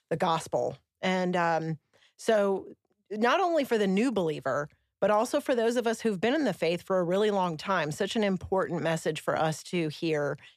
the gospel. And um, so not only for the new believer, but also for those of us who've been in the faith for a really long time, such an important message for us to hear